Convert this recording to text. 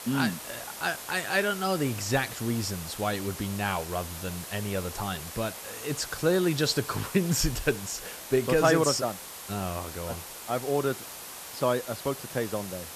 mm. I, I, I don't know the exact reasons why it would be now rather than any other time but it's clearly just a coincidence because so I a oh go I, on i've ordered so I, I spoke to Tay Zonday